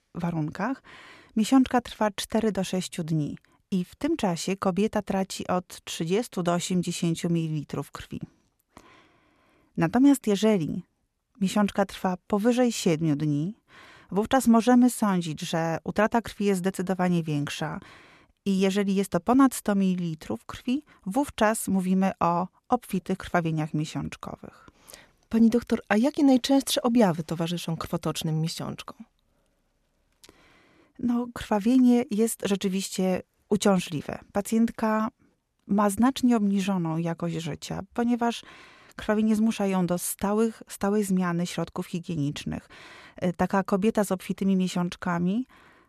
warunkach miesiączka trwa 4 do 6 dni. I w tym czasie kobieta traci od 30 do 80 ml krwi. Natomiast jeżeli miesiączka trwa powyżej 7 dni, wówczas możemy sądzić, że utrata krwi jest zdecydowanie większa. I jeżeli jest to ponad 100 ml krwi, wówczas mówimy o obfitych krwawieniach miesiączkowych. Pani doktor, a jakie najczęstsze objawy towarzyszą krwotocznym miesiączkom? No, krwawienie jest rzeczywiście. Uciążliwe. Pacjentka ma znacznie obniżoną jakość życia, ponieważ krwawienie zmusza ją do stałych, stałej zmiany środków higienicznych. Taka kobieta z obfitymi miesiączkami